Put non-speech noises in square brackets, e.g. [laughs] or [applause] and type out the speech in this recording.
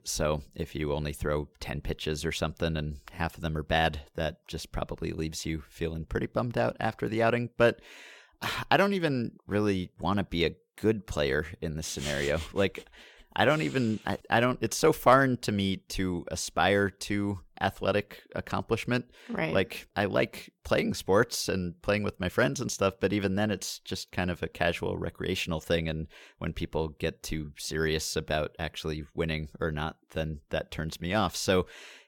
So if you only throw 10 pitches or something and half of them are bad, that just probably leaves you feeling pretty bummed out after the outing. But I don't even really want to be a good player in this scenario. Like, [laughs] I don't even, I, I don't, it's so foreign to me to aspire to. Athletic accomplishment, right, like I like playing sports and playing with my friends and stuff, but even then it 's just kind of a casual recreational thing, and when people get too serious about actually winning or not, then that turns me off so